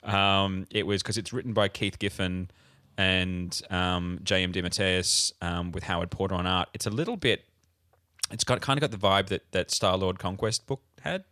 it was because it's written by Keith Giffen and um, JMD Mateus um, with Howard Porter on art. It's a little bit it kind of got the vibe that that Star Lord Conquest book had,